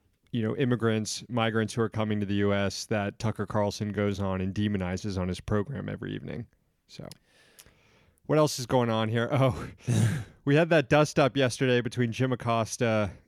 you know, immigrants, migrants who are coming to the U.S. That Tucker Carlson goes on and demonizes on his program every evening. So, what else is going on here? Oh, we had that dust up yesterday between Jim Acosta